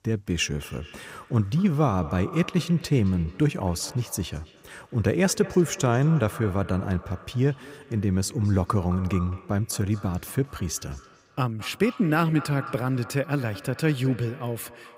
der Bischöfe. Und die war bei etlichen Themen durchaus nicht sicher. Und der erste Prüfstein dafür war dann ein Papier, in dem es um Lockerungen ging beim Zölibat für Priester. Am späten Nachmittag brandete erleichterter Jubel auf.